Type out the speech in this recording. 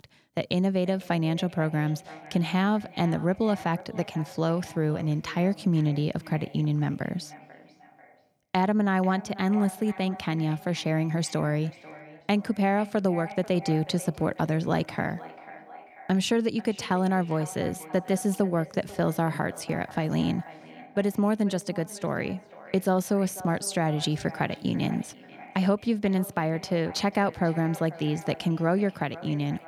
that innovative financial programs can have and the ripple effect that can flow through an entire community of credit union members. Adam and I want to endlessly thank Kenya for sharing her story and Kupera for the work that they do to support others like her. I'm sure that you could tell in our voices that this is the work that fills our hearts here at Filene, but it's more than just a good story, it's also a smart strategy for credit unions. I hope you've been inspired to check out programs like these that can grow your credit union